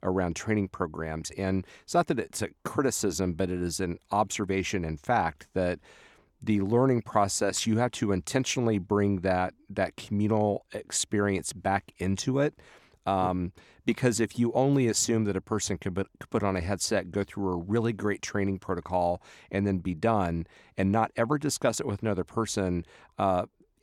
around training programs. And it's not that it's a criticism, but it is an observation and fact that the learning process, you have to intentionally bring that, that communal experience back into it. Um because if you only assume that a person could put on a headset, go through a really great training protocol, and then be done, and not ever discuss it with another person, uh,